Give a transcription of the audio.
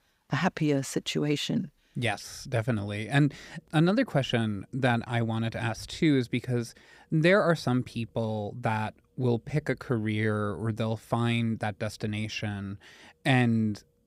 a happier situation. Yes, definitely. And another question that I wanted to ask too is because there are some people that will pick a career or they'll find that destination. And